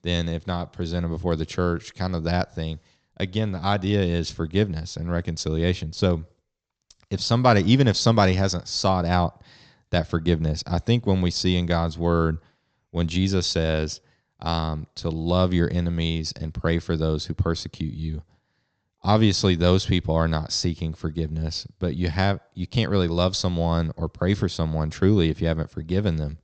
then if not, present it before the church. Kind of that thing. Again, the idea is forgiveness and reconciliation. So, if somebody, even if somebody hasn't sought out that forgiveness, I think when we see in God's word, when Jesus says um, to love your enemies and pray for those who persecute you. Obviously, those people are not seeking forgiveness, but you have—you can't really love someone or pray for someone truly if you haven't forgiven them,